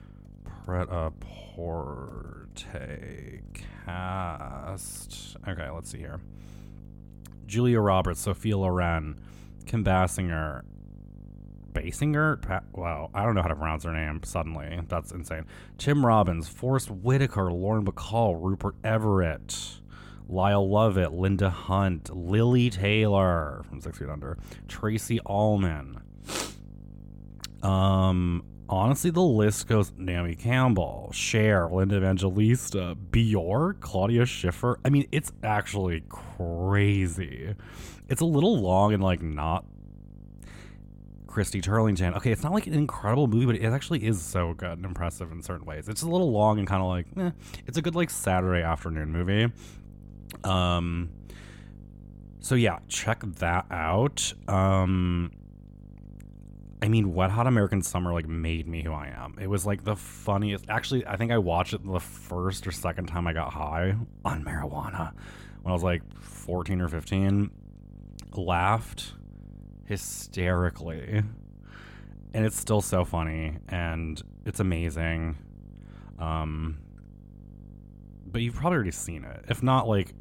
Fred a cast. Okay, let's see here. Julia Roberts, Sophia Loren, Kim Bassinger, Basinger, Basinger? Pa- Well, I don't know how to pronounce her name suddenly. That's insane. Tim Robbins, Forrest Whitaker, Lauren Bacall, Rupert Everett, Lyle Lovett, Linda Hunt, Lily Taylor from Six Feet Under, Tracy Allman. Um Honestly, the list goes: Naomi Campbell, Cher, Linda Evangelista, Björk, Claudia Schiffer. I mean, it's actually crazy. It's a little long, and like not Christy Turlington. Okay, it's not like an incredible movie, but it actually is so good and impressive in certain ways. It's a little long, and kind of like, eh, it's a good like Saturday afternoon movie. Um. So yeah, check that out. Um i mean what hot american summer like made me who i am it was like the funniest actually i think i watched it the first or second time i got high on marijuana when i was like 14 or 15 laughed hysterically and it's still so funny and it's amazing um, but you've probably already seen it if not like